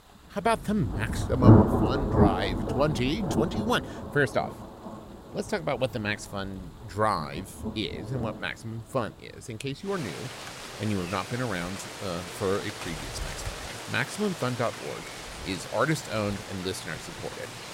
about the maximum fun drive 2021 first off let's talk about what the max fun drive is and what maximum fun is in case you are new and you have not been around uh, for a previous max fun drive maximumfun.org is artist owned and listener supported